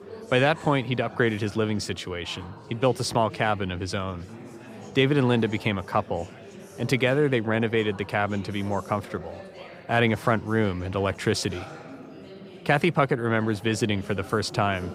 By that point, he'd upgraded his living situation. He'd built a small cabin of his own. David and Linda became a couple, and together they renovated the cabin to be more comfortable, adding a front room and electricity. Kathy Puckett remembers visiting for the first time,